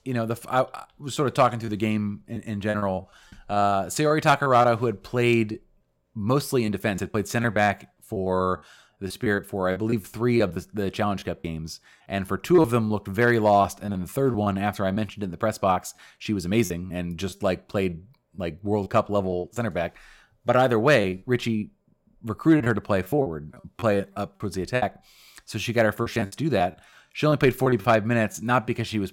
you know, the, I, I was sort of talking through the game in, in general. Uh, Sayori Takarada, who had played mostly in defense, had played center back for. The spirit for I believe three of the, the challenge cup games, and for two of them looked very lost, and then the third one, after I mentioned it in the press box, she was amazing and just like played like World Cup level center back. But either way, Richie recruited her to play forward, play up towards the attack. So she got her first chance to do that. She only played forty five minutes, not because she was